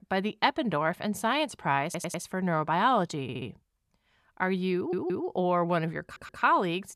by the Eppendorf and Science Prize for Neurobiology. Are you or one of your colleagues